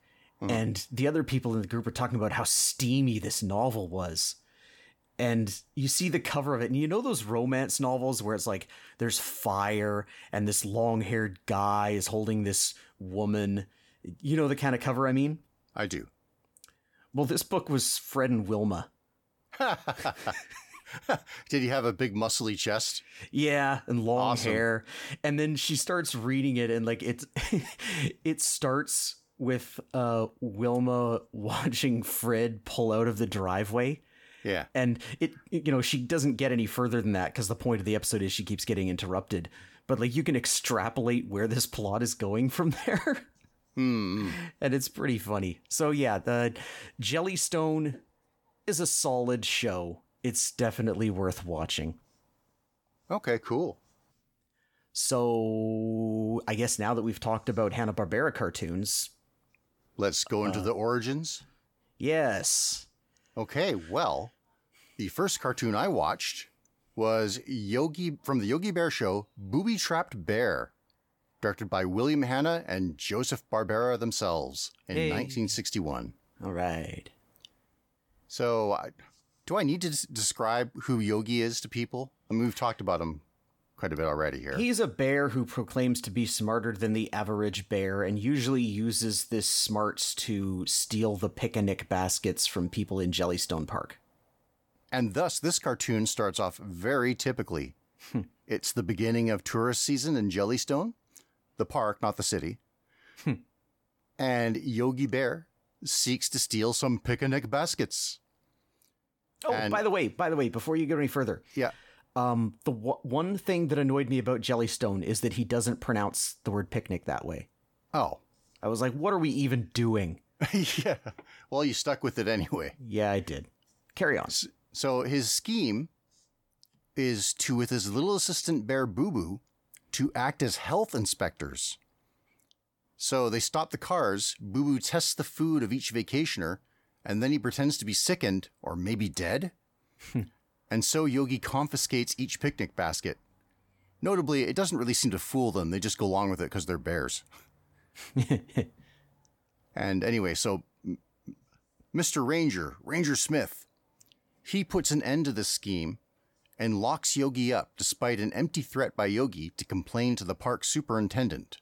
and the other people in the group are talking about how steamy this novel was, and you see the cover of it, and you know those romance novels where it's like there's fire and this long haired guy is holding this woman, you know the kind of cover I mean. I do. Well, this book was Fred and Wilma. Did he have a big, muscly chest? Yeah, and long awesome. hair. And then she starts reading it, and like it, it starts with uh, Wilma watching Fred pull out of the driveway. Yeah, and it, you know, she doesn't get any further than that because the point of the episode is she keeps getting interrupted. But like, you can extrapolate where this plot is going from there, mm-hmm. and it's pretty funny. So yeah, the Jellystone is a solid show. It's definitely worth watching. Okay, cool. So I guess now that we've talked about Hanna Barbera cartoons, let's go into uh, the origins. Yes. Okay. Well, the first cartoon I watched was Yogi from the Yogi Bear show, Booby Trapped Bear, directed by William Hanna and Joseph Barbera themselves in hey. 1961. All right. So I. Do I need to describe who Yogi is to people? I mean, we've talked about him quite a bit already here. He's a bear who proclaims to be smarter than the average bear, and usually uses this smarts to steal the picnic baskets from people in Jellystone Park. And thus, this cartoon starts off very typically. it's the beginning of tourist season in Jellystone, the park, not the city. and Yogi Bear seeks to steal some picnic baskets. Oh and by the way, by the way, before you get any further, yeah, um, the w- one thing that annoyed me about Jellystone is that he doesn't pronounce the word picnic that way. Oh, I was like, what are we even doing? yeah Well, you stuck with it anyway. Yeah, I did. Carry on. S- so his scheme is to with his little assistant bear boo-boo to act as health inspectors. So they stop the cars, boo-boo tests the food of each vacationer. And then he pretends to be sickened, or maybe dead? and so Yogi confiscates each picnic basket. Notably, it doesn't really seem to fool them. They just go along with it because they're bears. and anyway, so Mr. Ranger, Ranger Smith, he puts an end to this scheme and locks Yogi up despite an empty threat by Yogi to complain to the park superintendent.